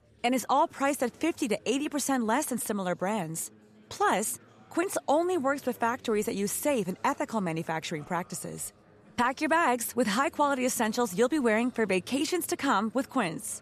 And is all priced at 50 to 80% less than similar brands. Plus, Quince only works with factories that use safe and ethical manufacturing practices. Pack your bags with high-quality essentials you'll be wearing for vacations to come with Quince.